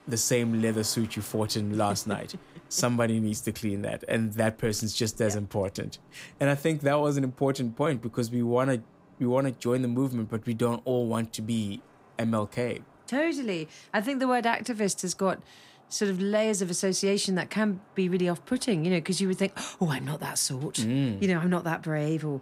the same leather suit you fought in last night somebody needs to clean that and that person's just as yeah. important and i think that was an important point because we want to we want to join the movement but we don't all want to be mlk totally i think the word activist has got sort of layers of association that can be really off-putting you know because you would think oh i'm not that sort mm. you know i'm not that brave or